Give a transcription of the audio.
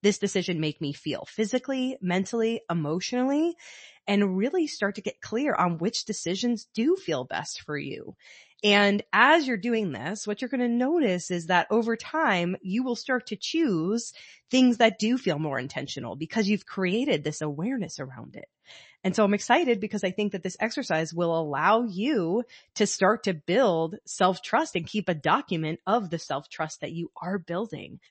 this decision make me feel physically, mentally, emotionally, and really start to get clear on which decisions do feel best for you. And as you're doing this, what you're gonna notice is that over time, you will start to choose things that do feel more intentional because you've created this awareness around it. And so I'm excited because I think that this exercise will allow you to start to build self trust and keep a document of the self trust that you are building.